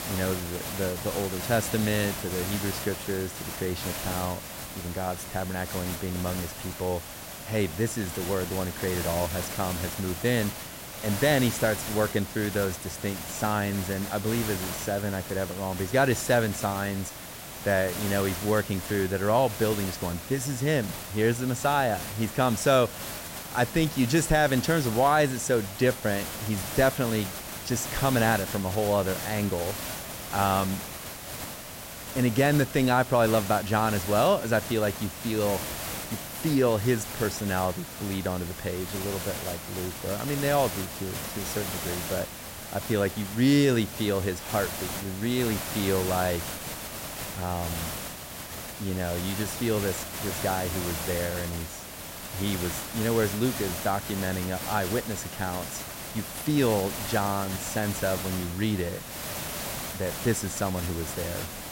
you know, the, the the older testament to the Hebrew scriptures to the creation account, even God's tabernacling being among his people. Hey, this is the word, the one who created all, has come, has moved in. And then he starts working through those distinct signs. And I believe is it seven? I could have it wrong. But he's got his seven signs that you know he's working through that are all building, just going, This is him. Here's the Messiah. He's come. So I think you just have in terms of why is it so different, he's definitely just coming at it from a whole other angle, um, and again, the thing I probably love about John as well is I feel like you feel you feel his personality bleed onto the page a little bit, like Luke, or I mean, they all do to, to a certain degree, but I feel like you really feel his heartbeat. You really feel like, um, you know, you just feel this this guy who was there, and he's he was, you know, whereas Luke is documenting eyewitness accounts. You feel John's sense of when you read it that this is someone who was there,